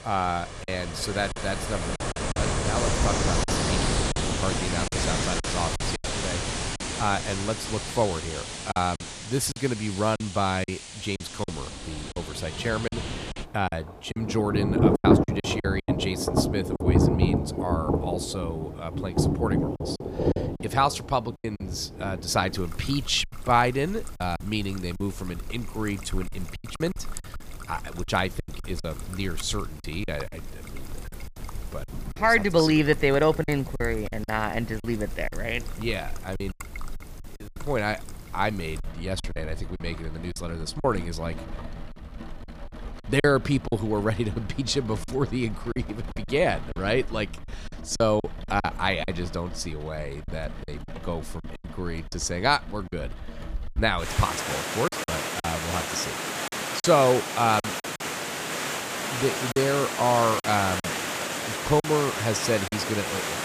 and so that that's number one. But let now let's talk about this impeachment inquiry. McCarthy announced this outside of his office yesterday, uh, and let's look forward here. Um, this is going to be run by James Comer, the oversight chairman. Uh, Jim Jordan of House Judiciary and Jason Smith of Ways and Means are also uh, playing supporting roles. If House Republicans uh, decide to impeach Biden, uh, meaning they move from an inquiry to an impeachment, uh, which I think is a near certainty, I, I, I mean, uh, b- but we'll hard to, to believe see. that they would open an inquiry and not and just leave it there, right? Yeah, I mean, the point I, I made yesterday, and I think we make it in the newsletter this morning, is like. There are people who are ready to impeach him before the inquiry even began, right? Like, so uh, I I just don't see a way that they go from inquiry to saying ah we're good. Now it's possible, of course, but uh, we'll have to see. So, um, they, there are. Um, Comer has said he's going to uh,